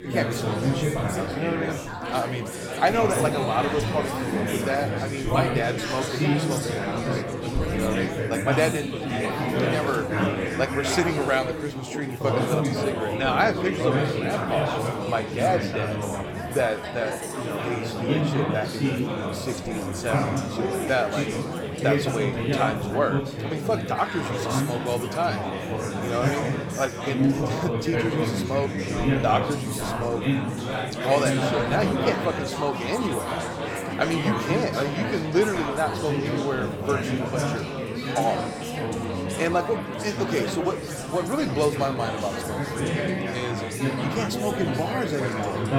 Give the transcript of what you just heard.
You can't be smoking shit in the house. You know what I mean? I mean, I know that like a lot of us probably grew up with that. I mean, my dad smoked, but he didn't smoke in the house. You know what I mean? Like my dad didn't. He he, he never, like, we're sitting around the Christmas tree and he fucking lit up a cigarette. Now I have pictures of my grandpa, my dad's dad. That, that you know they used to do that shit back in the you know 60s and 70s and shit like that. like that's the way times were. I mean fuck doctors used to smoke all the time. you know what I mean? like and, and teachers used to smoke, doctors used to smoke, all that shit. Now you can't fucking smoke anywhere. I mean you can't like, you can literally not smoke anywhere virtually but your car. And like what and okay, so what what really blows my mind about smoking is you can't smoke in bars anymore.